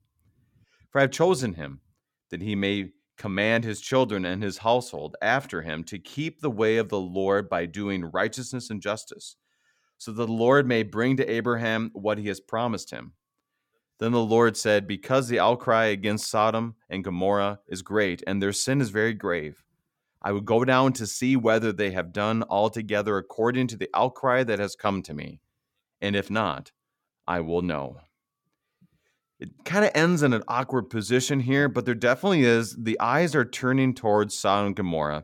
For I have chosen him, that he may command his children and his household after him to keep the way of the Lord by doing righteousness and justice, so that the Lord may bring to Abraham what he has promised him. Then the Lord said, Because the outcry against Sodom and Gomorrah is great and their sin is very grave, I will go down to see whether they have done altogether according to the outcry that has come to me. And if not, I will know. It kind of ends in an awkward position here, but there definitely is. The eyes are turning towards Sodom and Gomorrah.